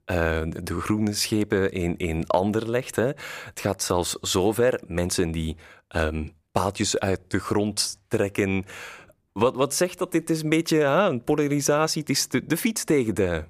de groene schepen in, in Anderlecht. Hè. Het gaat zelfs zo ver: mensen die um, paadjes uit de grond trekken. Wat, wat zegt dat? Dit het is een beetje huh, een polarisatie. Het is de, de fiets tegen de,